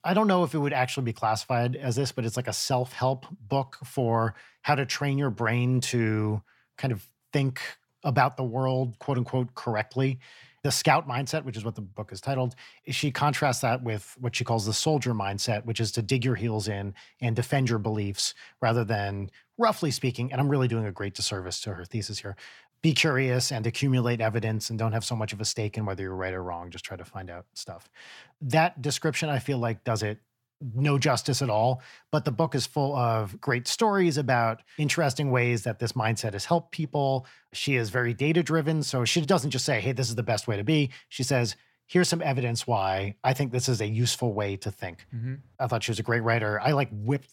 don't know if it would actually be classified as this, but it's like a self-help book for how to train your brain to kind of. Think about the world, quote unquote, correctly. The scout mindset, which is what the book is titled, she contrasts that with what she calls the soldier mindset, which is to dig your heels in and defend your beliefs rather than, roughly speaking, and I'm really doing a great disservice to her thesis here be curious and accumulate evidence and don't have so much of a stake in whether you're right or wrong. Just try to find out stuff. That description, I feel like, does it. No justice at all. But the book is full of great stories about interesting ways that this mindset has helped people. She is very data driven. So she doesn't just say, hey, this is the best way to be. She says, here's some evidence why I think this is a useful way to think. Mm -hmm. I thought she was a great writer. I like whipped